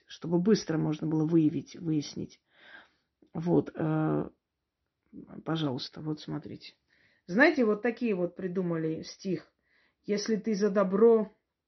Чтобы быстро можно было выявить, выяснить. Вот, пожалуйста, вот смотрите. Знаете, вот такие вот придумали стих. Если ты за добро.